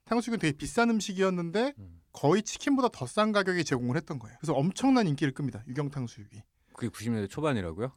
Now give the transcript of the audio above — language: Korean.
탕수육은 되게 비싼 음식이었는데 거의 치킨보다 더싼 가격에 제공을 했던 거예요. 그래서 엄청난 인기를 끕니다. 유경탕수육이. 그게 90년대 초반이라고요?